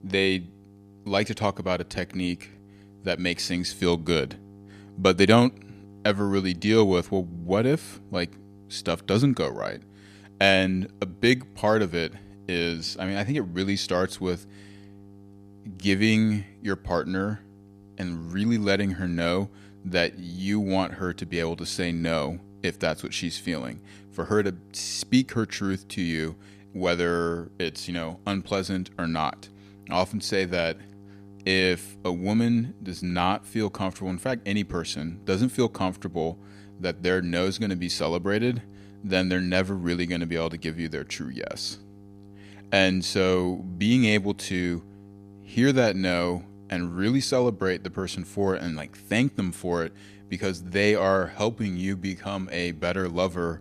they like to talk about a technique that makes things feel good, but they don't ever really deal with, well, what if like stuff doesn't go right? And a big part of it is I mean, I think it really starts with giving your partner and really letting her know that you want her to be able to say no if that's what she's feeling for her to speak her truth to you whether it's you know unpleasant or not i often say that if a woman does not feel comfortable in fact any person doesn't feel comfortable that their no is going to be celebrated then they're never really going to be able to give you their true yes and so being able to hear that no and really celebrate the person for it and like thank them for it because they are helping you become a better lover